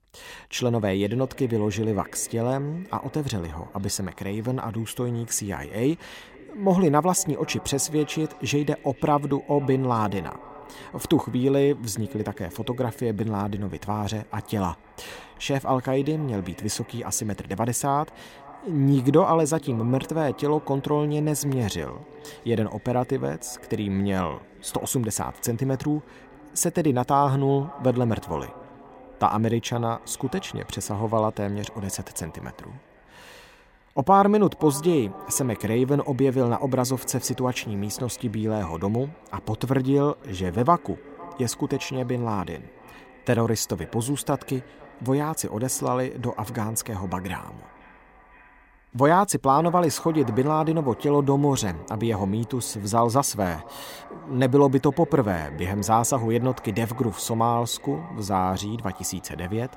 Členové jednotky vyložili vak s tělem a otevřeli ho, aby se McRaven a důstojník CIA mohli na vlastní oči přesvědčit, že jde opravdu o Bin Ládina. V tu chvíli vznikly také fotografie Bin Ládinovi tváře a těla. Šéf Al-Qaidi měl být vysoký asi 1,90 m, Nikdo ale zatím mrtvé tělo kontrolně nezměřil. Jeden operativec, který měl 180 cm, se tedy natáhnul vedle mrtvoli. Ta američana skutečně přesahovala téměř o 10 cm. O pár minut později se McRaven objevil na obrazovce v situační místnosti Bílého domu a potvrdil, že ve vaku je skutečně Bin Laden. Teroristovi pozůstatky vojáci odeslali do afgánského Bagrámu. Vojáci plánovali schodit Binládynovo tělo do moře, aby jeho mýtus vzal za své. Nebylo by to poprvé během zásahu jednotky Devgru v Somálsku v září 2009,